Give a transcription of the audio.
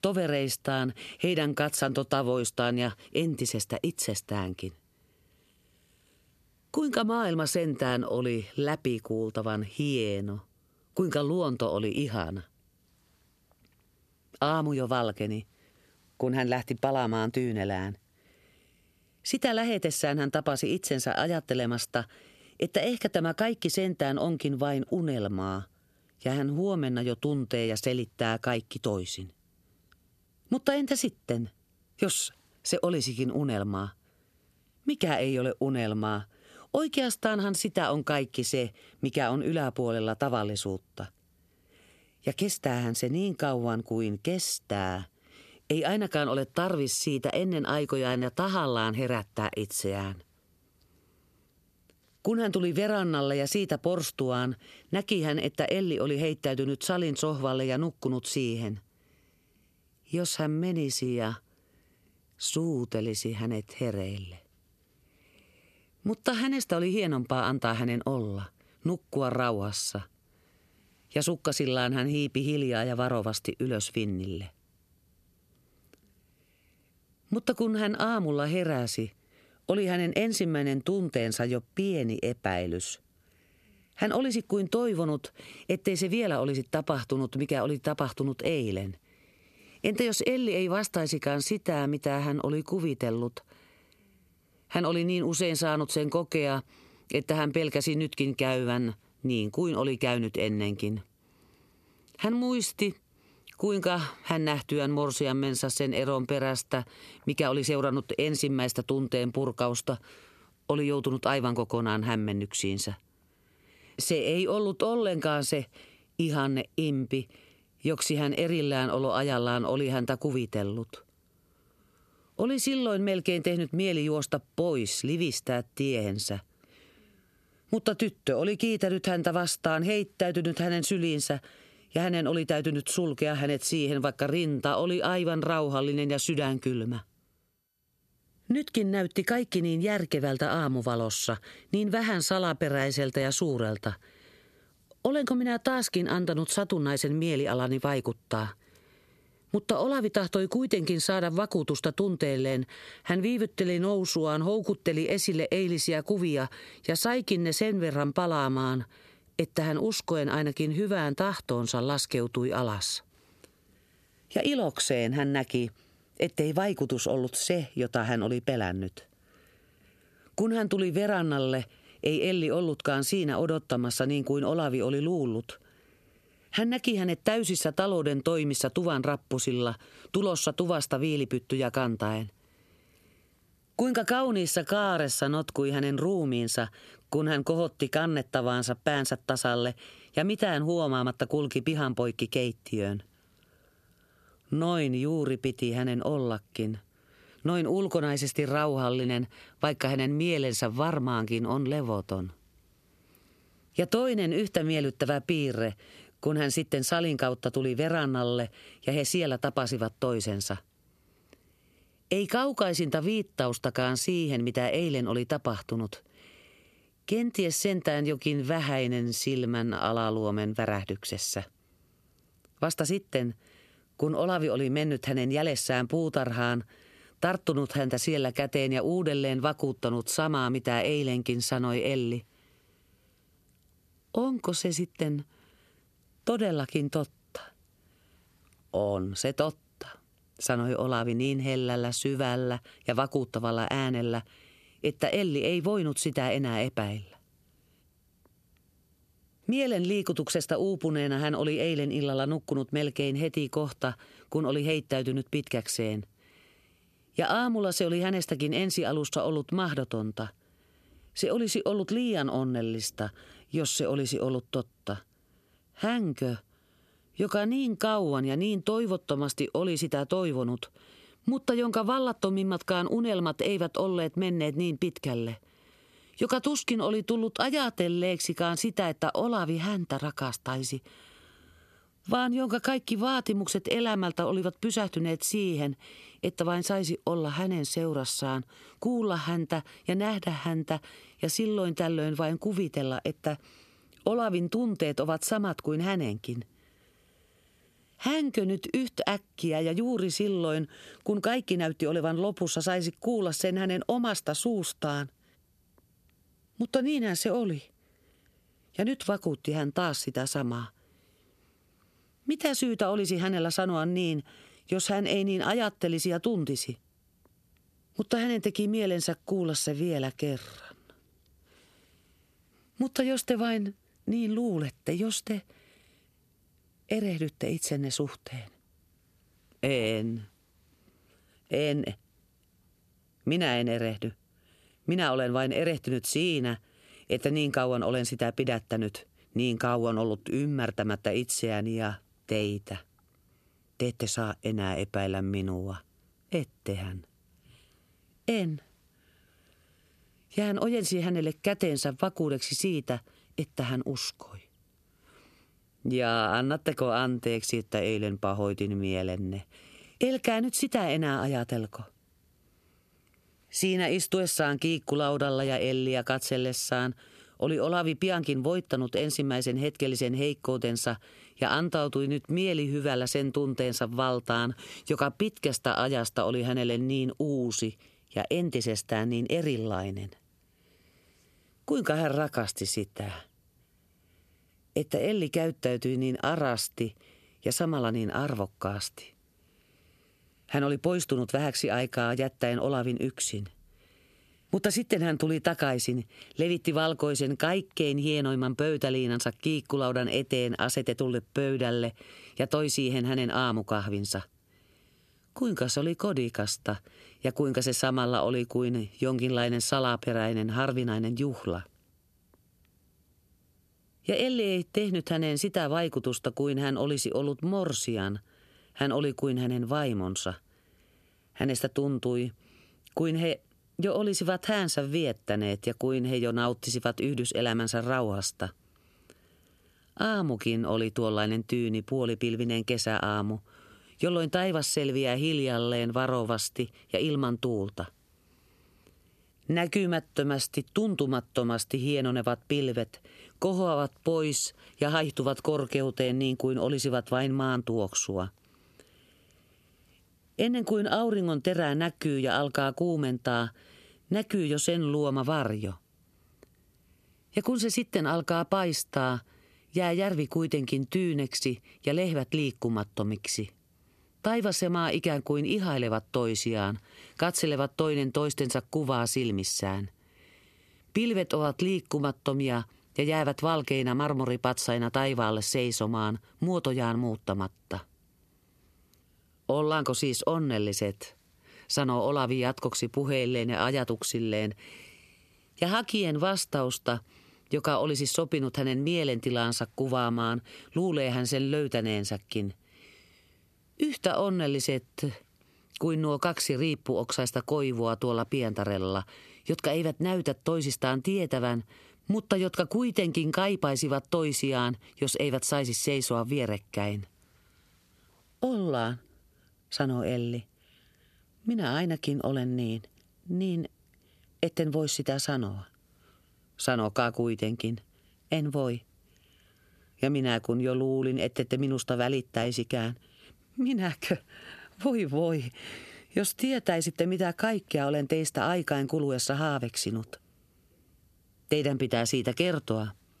tovereistaan, heidän katsantotavoistaan ja entisestä itsestäänkin. Kuinka maailma sentään oli läpikuultavan hieno, kuinka luonto oli ihana. Aamu jo valkeni, kun hän lähti palaamaan tyynelään. Sitä lähetessään hän tapasi itsensä ajattelemasta, että ehkä tämä kaikki sentään onkin vain unelmaa, ja hän huomenna jo tuntee ja selittää kaikki toisin. Mutta entä sitten, jos se olisikin unelmaa? Mikä ei ole unelmaa? Oikeastaanhan sitä on kaikki se, mikä on yläpuolella tavallisuutta. Ja kestäähän se niin kauan kuin kestää. Ei ainakaan ole tarvis siitä ennen aikojaan ja tahallaan herättää itseään. Kun hän tuli verannalle ja siitä porstuaan, näki hän, että Elli oli heittäytynyt salin sohvalle ja nukkunut siihen. Jos hän menisi ja suutelisi hänet hereille. Mutta hänestä oli hienompaa antaa hänen olla nukkua rauhassa. Ja sukkasillaan hän hiipi hiljaa ja varovasti ylös Finnille. Mutta kun hän aamulla heräsi, oli hänen ensimmäinen tunteensa jo pieni epäilys. Hän olisi kuin toivonut, ettei se vielä olisi tapahtunut, mikä oli tapahtunut eilen. Entä jos Elli ei vastaisikaan sitä, mitä hän oli kuvitellut? Hän oli niin usein saanut sen kokea, että hän pelkäsi nytkin käyvän niin kuin oli käynyt ennenkin. Hän muisti, kuinka hän nähtyään morsiammensa sen eron perästä, mikä oli seurannut ensimmäistä tunteen purkausta, oli joutunut aivan kokonaan hämmennyksiinsä. Se ei ollut ollenkaan se ihanne impi, joksi hän erillään oloajallaan oli häntä kuvitellut. Oli silloin melkein tehnyt mieli juosta pois, livistää tiehensä. Mutta tyttö oli kiitänyt häntä vastaan, heittäytynyt hänen syliinsä, ja hänen oli täytynyt sulkea hänet siihen, vaikka rinta oli aivan rauhallinen ja sydänkylmä. Nytkin näytti kaikki niin järkevältä aamuvalossa, niin vähän salaperäiseltä ja suurelta. Olenko minä taaskin antanut satunnaisen mielialani vaikuttaa? Mutta Olavi tahtoi kuitenkin saada vakuutusta tunteelleen. Hän viivytteli nousuaan, houkutteli esille eilisiä kuvia ja saikin ne sen verran palaamaan, että hän uskoen ainakin hyvään tahtoonsa laskeutui alas. Ja ilokseen hän näki, ettei vaikutus ollut se, jota hän oli pelännyt. Kun hän tuli verannalle, ei Elli ollutkaan siinä odottamassa niin kuin Olavi oli luullut. Hän näki hänet täysissä talouden toimissa tuvan rappusilla, tulossa tuvasta viilipyttyjä kantaen. Kuinka kauniissa kaaressa notkui hänen ruumiinsa, kun hän kohotti kannettavaansa päänsä tasalle ja mitään huomaamatta kulki pihan poikki keittiöön. Noin juuri piti hänen ollakin. Noin ulkonaisesti rauhallinen, vaikka hänen mielensä varmaankin on levoton. Ja toinen yhtä miellyttävä piirre, kun hän sitten salin kautta tuli verannalle ja he siellä tapasivat toisensa. Ei kaukaisinta viittaustakaan siihen, mitä eilen oli tapahtunut. Kenties sentään jokin vähäinen silmän alaluomen värähdyksessä. Vasta sitten, kun Olavi oli mennyt hänen jälessään puutarhaan, tarttunut häntä siellä käteen ja uudelleen vakuuttanut samaa, mitä eilenkin sanoi Elli. Onko se sitten? Todellakin totta. On se totta, sanoi Olavi niin hellällä, syvällä ja vakuuttavalla äänellä, että Elli ei voinut sitä enää epäillä. Mielen liikutuksesta uupuneena hän oli eilen illalla nukkunut melkein heti kohta, kun oli heittäytynyt pitkäkseen. Ja aamulla se oli hänestäkin ensi alussa ollut mahdotonta. Se olisi ollut liian onnellista, jos se olisi ollut totta. Hänkö, joka niin kauan ja niin toivottomasti oli sitä toivonut, mutta jonka vallattomimmatkaan unelmat eivät olleet menneet niin pitkälle, joka tuskin oli tullut ajatelleeksikaan sitä, että Olavi häntä rakastaisi, vaan jonka kaikki vaatimukset elämältä olivat pysähtyneet siihen, että vain saisi olla hänen seurassaan, kuulla häntä ja nähdä häntä ja silloin tällöin vain kuvitella, että Olavin tunteet ovat samat kuin hänenkin. Hänkö nyt yhtäkkiä ja juuri silloin, kun kaikki näytti olevan lopussa, saisi kuulla sen hänen omasta suustaan. Mutta niinhän se oli. Ja nyt vakuutti hän taas sitä samaa. Mitä syytä olisi hänellä sanoa niin, jos hän ei niin ajattelisi ja tuntisi? Mutta hänen teki mielensä kuulla se vielä kerran. Mutta jos te vain, niin luulette, jos te erehdytte itsenne suhteen. En. En. Minä en erehdy. Minä olen vain erehtynyt siinä, että niin kauan olen sitä pidättänyt, niin kauan ollut ymmärtämättä itseäni ja teitä. Te ette saa enää epäillä minua. Ettehän. En. Ja hän ojensi hänelle kätensä vakuudeksi siitä, että hän uskoi. Ja annatteko anteeksi, että eilen pahoitin mielenne. Elkää nyt sitä enää ajatelko. Siinä istuessaan kiikkulaudalla ja Elliä katsellessaan oli Olavi piankin voittanut ensimmäisen hetkellisen heikkoutensa ja antautui nyt mielihyvällä sen tunteensa valtaan, joka pitkästä ajasta oli hänelle niin uusi ja entisestään niin erilainen. Kuinka hän rakasti sitä? Että Elli käyttäytyi niin arasti ja samalla niin arvokkaasti. Hän oli poistunut vähäksi aikaa jättäen Olavin yksin. Mutta sitten hän tuli takaisin, levitti valkoisen kaikkein hienoimman pöytäliinansa kiikkulaudan eteen asetetulle pöydälle ja toi siihen hänen aamukahvinsa. Kuinka se oli kodikasta? ja kuinka se samalla oli kuin jonkinlainen salaperäinen harvinainen juhla. Ja Elli ei tehnyt häneen sitä vaikutusta kuin hän olisi ollut morsian, hän oli kuin hänen vaimonsa. Hänestä tuntui, kuin he jo olisivat hänsä viettäneet ja kuin he jo nauttisivat yhdyselämänsä rauhasta. Aamukin oli tuollainen tyyni puolipilvinen kesäaamu jolloin taivas selviää hiljalleen varovasti ja ilman tuulta. Näkymättömästi, tuntumattomasti hienonevat pilvet kohoavat pois ja haihtuvat korkeuteen niin kuin olisivat vain maantuoksua. Ennen kuin auringon terä näkyy ja alkaa kuumentaa, näkyy jo sen luoma varjo. Ja kun se sitten alkaa paistaa, jää järvi kuitenkin tyyneksi ja lehvät liikkumattomiksi. Taivas ja maa ikään kuin ihailevat toisiaan, katselevat toinen toistensa kuvaa silmissään. Pilvet ovat liikkumattomia ja jäävät valkeina marmoripatsaina taivaalle seisomaan, muotojaan muuttamatta. Ollaanko siis onnelliset, sanoo Olavi jatkoksi puheilleen ja ajatuksilleen, ja hakien vastausta, joka olisi sopinut hänen mielentilaansa kuvaamaan, luulee hän sen löytäneensäkin. Yhtä onnelliset kuin nuo kaksi riippuoksaista koivua tuolla pientarella, jotka eivät näytä toisistaan tietävän, mutta jotka kuitenkin kaipaisivat toisiaan, jos eivät saisi seisoa vierekkäin. Ollaan, sanoi Elli. Minä ainakin olen niin, niin etten voi sitä sanoa. Sanokaa kuitenkin, en voi. Ja minä kun jo luulin, ette te minusta välittäisikään. Minäkö? Voi voi, jos tietäisitte, mitä kaikkea olen teistä aikain kuluessa haaveksinut. Teidän pitää siitä kertoa.